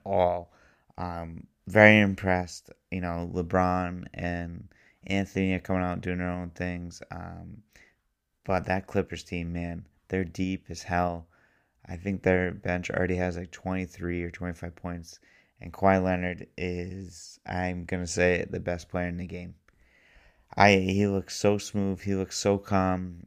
all. Um, very impressed. You know, LeBron and Anthony are coming out and doing their own things. Um, but that Clippers team, man, they're deep as hell. I think their bench already has like twenty three or twenty five points. And Kawhi Leonard is, I'm gonna say, the best player in the game. I he looks so smooth. He looks so calm.